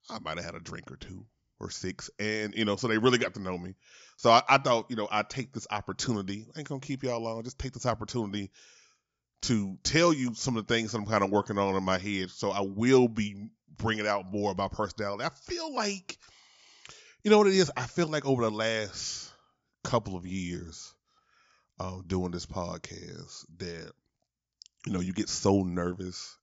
I might have had a drink or two or six. And, you know, so they really got to know me. So I, I thought, you know, I'd take this opportunity. I ain't going to keep y'all long. I'll just take this opportunity to tell you some of the things that I'm kind of working on in my head. So I will be bringing out more about personality. I feel like, you know what it is? I feel like over the last couple of years of doing this podcast, that you know you get so nervous